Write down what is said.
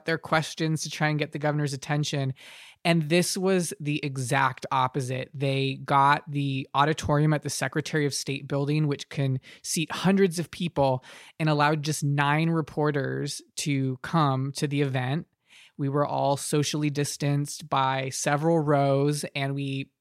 their questions to try and get the governor's attention. And this was the exact opposite. They got the auditorium at the Secretary of State building, which can seat hundreds of people, and allowed just nine reporters to come to the event. We were all socially distanced by several rows, and we